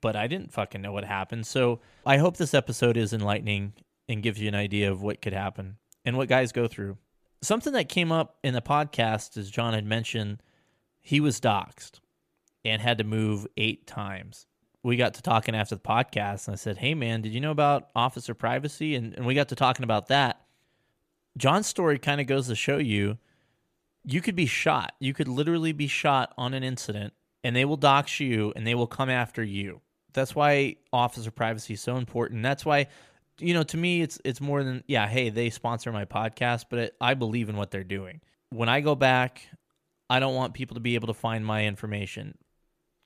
but I didn't fucking know what happened. So I hope this episode is enlightening and gives you an idea of what could happen and what guys go through. Something that came up in the podcast, as John had mentioned, he was doxxed and had to move eight times. We got to talking after the podcast, and I said, Hey, man, did you know about officer privacy? And, and we got to talking about that john's story kind of goes to show you you could be shot you could literally be shot on an incident and they will dox you and they will come after you that's why office of privacy is so important that's why you know to me it's it's more than yeah hey they sponsor my podcast but i believe in what they're doing when i go back i don't want people to be able to find my information